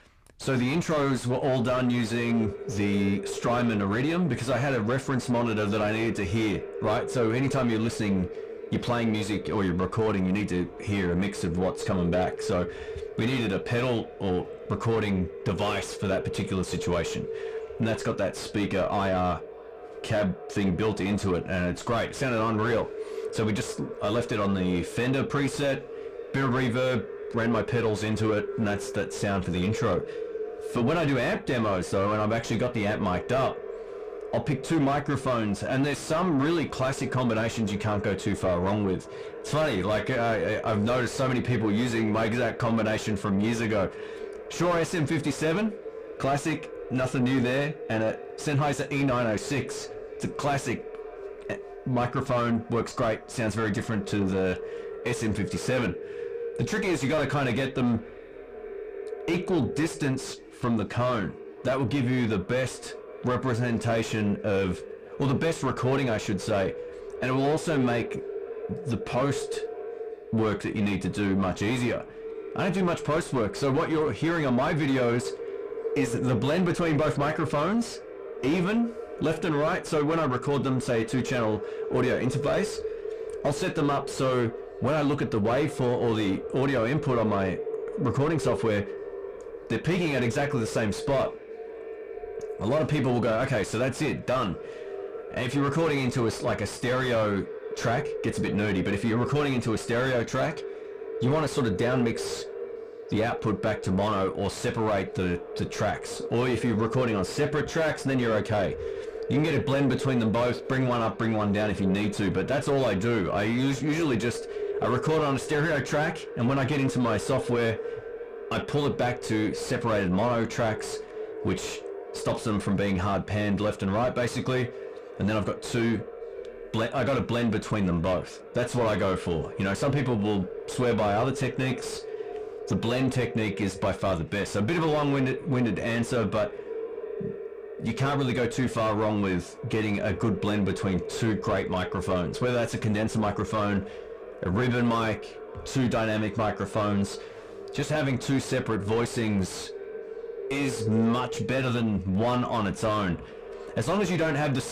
So the intros were all done using the Strymon Iridium because I had a reference monitor that I needed to hear, right? So anytime you're listening, you're playing music or you're recording, you need to hear a mix of what's coming back. So we needed a pedal or recording device for that particular situation and that's got that speaker IR cab thing built into it. And it's great, it sounded unreal. So we just, I left it on the Fender preset, bit of reverb, ran my pedals into it, and that's that sound for the intro. For when I do amp demos though, and I've actually got the amp mic'd up, I'll pick two microphones. And there's some really classic combinations you can't go too far wrong with. It's funny, like I, I've noticed so many people using my exact combination from years ago. Shure SM57, classic. Nothing new there. And a Sennheiser E906, it's a classic microphone, works great, sounds very different to the SM57. The trick is you got to kind of get them equal distance from the cone. That will give you the best representation of, or the best recording, I should say. And it will also make the post work that you need to do much easier. I don't do much post work. So what you're hearing on my videos is the blend between both microphones even left and right so when I record them say a two channel audio interface I'll set them up so when I look at the waveform or the audio input on my recording software they're peaking at exactly the same spot a lot of people will go okay so that's it done and if you're recording into a like a stereo track it gets a bit nerdy but if you're recording into a stereo track you want to sort of downmix the output back to mono, or separate the, the tracks. Or if you're recording on separate tracks, then you're okay. You can get a blend between them both. Bring one up, bring one down if you need to. But that's all I do. I us- usually just I record on a stereo track, and when I get into my software, I pull it back to separated mono tracks, which stops them from being hard panned left and right, basically. And then I've got two. Bl- I got a blend between them both. That's what I go for. You know, some people will swear by other techniques. The blend technique is by far the best. A bit of a long-winded answer, but you can't really go too far wrong with getting a good blend between two great microphones. Whether that's a condenser microphone, a ribbon mic, two dynamic microphones, just having two separate voicings is much better than one on its own. As long as you don't have the